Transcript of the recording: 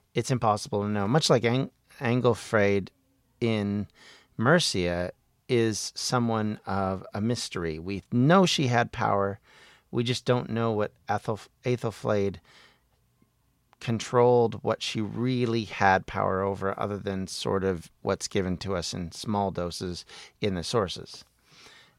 it's impossible to know. Much like Ang- Angelfraid in Mercia is someone of a mystery. We know she had power, we just don't know what Aethelflaed. Controlled what she really had power over, other than sort of what's given to us in small doses in the sources.